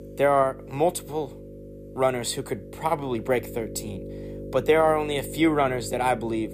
there are multiple runners who could probably break 13 but there are only a few runners that i believe